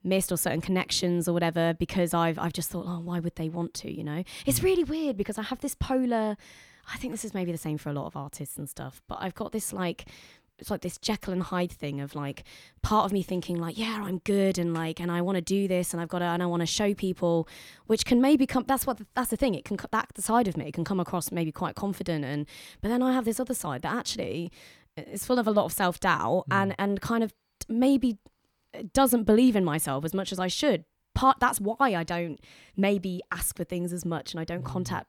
missed or certain connections or whatever because i've I've just thought oh why would they want to you know it's mm. really weird because I have this polar i think this is maybe the same for a lot of artists and stuff but I've got this like it's like this Jekyll and Hyde thing of like part of me thinking like yeah I'm good and like and I want to do this and I've got to, and I want to show people, which can maybe come. That's what that's the thing. It can back the side of me it can come across maybe quite confident and but then I have this other side that actually is full of a lot of self doubt yeah. and and kind of maybe doesn't believe in myself as much as I should. Part that's why I don't maybe ask for things as much and I don't yeah.